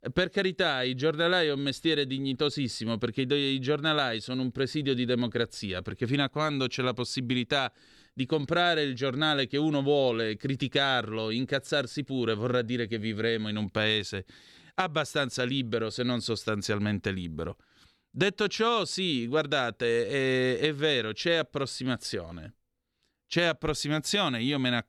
Per carità, i giornalai è un mestiere dignitosissimo perché i giornalai sono un presidio di democrazia. Perché fino a quando c'è la possibilità di comprare il giornale che uno vuole, criticarlo, incazzarsi pure, vorrà dire che vivremo in un paese abbastanza libero, se non sostanzialmente libero. Detto ciò, sì, guardate, è, è vero, c'è approssimazione. C'è approssimazione, io me ne